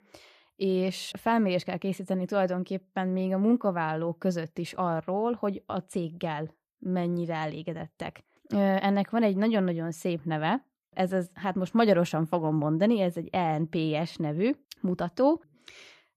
és felmérés kell készíteni tulajdonképpen még a munkavállalók között is arról, hogy a céggel mennyire elégedettek. Ö, ennek van egy nagyon-nagyon szép neve, ez az, hát most magyarosan fogom mondani, ez egy ENPS nevű mutató,